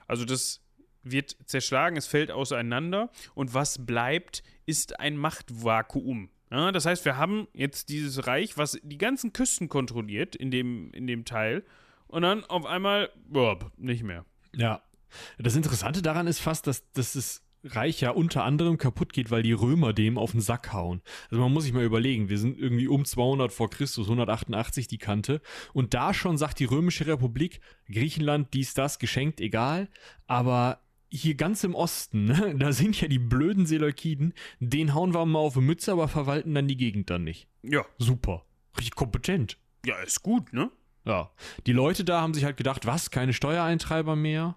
Also das wird zerschlagen, es fällt auseinander. Und was bleibt, ist ein Machtvakuum. Ja, das heißt, wir haben jetzt dieses Reich, was die ganzen Küsten kontrolliert, in dem, in dem Teil. Und dann auf einmal, boop, nicht mehr. Ja. Das Interessante daran ist fast, dass das ist. Reich ja unter anderem kaputt geht, weil die Römer dem auf den Sack hauen. Also man muss sich mal überlegen. Wir sind irgendwie um 200 vor Christus, 188 die Kante und da schon sagt die Römische Republik Griechenland, dies, das, geschenkt, egal. Aber hier ganz im Osten, ne, da sind ja die blöden Seleukiden den hauen wir mal auf die Mütze, aber verwalten dann die Gegend dann nicht. Ja. Super. Richtig kompetent. Ja, ist gut, ne? Ja. Die Leute da haben sich halt gedacht, was, keine Steuereintreiber mehr?